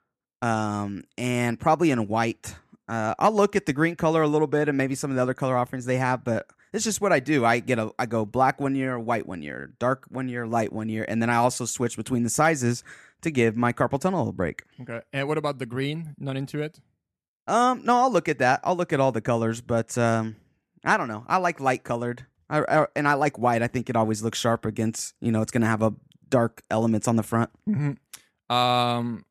and probably in white. Uh, I'll look at the green color a little bit and maybe some of the other color offerings they have, but it's just what I do. I get a, I go black one year, white one year, dark one year, light one year. And then I also switch between the sizes to give my carpal tunnel a break. Okay. And what about the green? Not into it? Um, no, I'll look at that. I'll look at all the colors, but, um, I don't know. I like light colored I, I and I like white. I think it always looks sharp against, you know, it's going to have a dark elements on the front. Mm-hmm. Um,